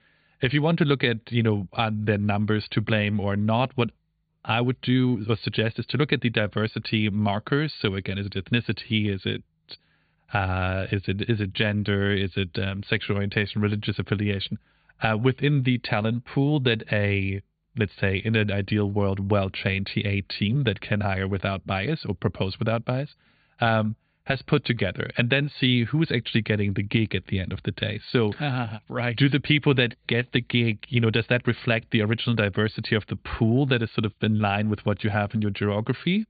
if you want to look at you know are there numbers to blame or not what i would do or suggest is to look at the diversity markers so again is it ethnicity is it, uh, is it is it gender is it um, sexual orientation religious affiliation uh, within the talent pool that a Let's say in an ideal world, well-trained TA team that can hire without bias or propose without bias um, has put together, and then see who is actually getting the gig at the end of the day. So, ah, right? Do the people that get the gig, you know, does that reflect the original diversity of the pool that is sort of in line with what you have in your geography?